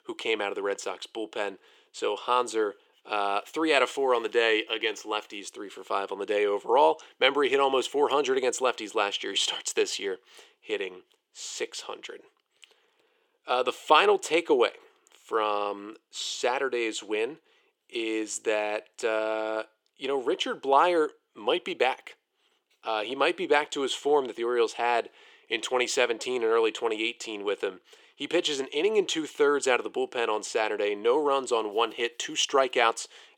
who came out of the Red Sox bullpen. So Hanser, uh, three out of four on the day against lefties, three for five on the day overall. Remember, he hit almost 400 against lefties last year. He starts this year. Hitting 600. Uh, the final takeaway from Saturday's win is that, uh, you know, Richard Blyer might be back. Uh, he might be back to his form that the Orioles had in 2017 and early 2018 with him. He pitches an inning and two thirds out of the bullpen on Saturday, no runs on one hit, two strikeouts,